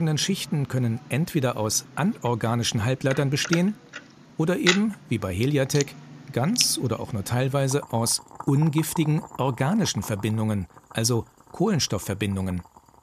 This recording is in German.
Schichten können entweder aus anorganischen Halbleitern bestehen oder eben wie bei Heliatek ganz oder auch nur teilweise aus ungiftigen organischen Verbindungen, also Kohlenstoffverbindungen.